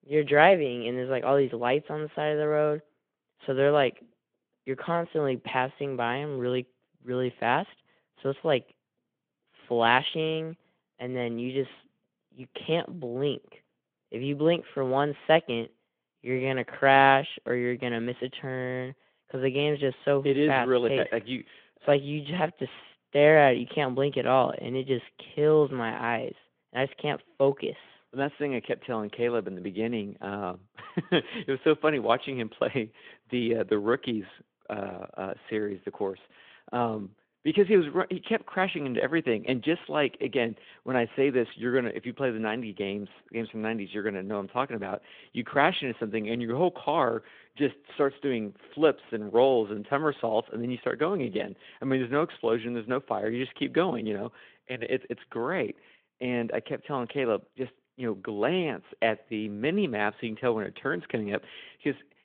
you're driving and there's like all these lights on the side of the road. So they're like you're constantly passing by them really really fast. So it's like flashing and then you just you can't blink. If you blink for 1 second, you're going to crash or you're going to miss a turn cuz the game's just so It fast-paced. is really fast. Like you it's like you just have to stare at it, you can't blink at all, and it just kills my eyes, and I just can't focus and that's the thing I kept telling Caleb in the beginning um uh, it was so funny watching him play the uh, the rookies uh uh series the course um because he was he kept crashing into everything and just like again when i say this you're going to if you play the 90 games games from the 90s you're going to know what i'm talking about you crash into something and your whole car just starts doing flips and rolls and tumblesaults and then you start going again i mean there's no explosion there's no fire you just keep going you know and it, it's great and i kept telling Caleb just you know glance at the mini map so you can tell when a turn's coming up cuz